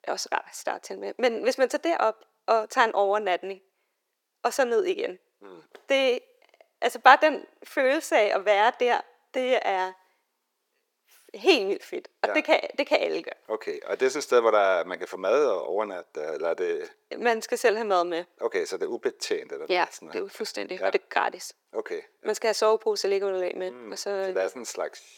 Det er også rart at starte til med. Men hvis man tager derop og tager en overnatning, og så ned igen. Mm. Det Altså bare den følelse af at være der, det er helt vildt fedt, og ja. det, kan, det kan alle gøre. Okay, og det er sådan et sted, hvor der er, man kan få mad og overnatte eller det... Man skal selv have mad med. Okay, så det er ubetjent, eller? Ja, det, sådan det er fuldstændig, ja. og det er gratis. Okay. Man skal have sovepose og ligge under lag med, mm. og så... så det er sådan en slags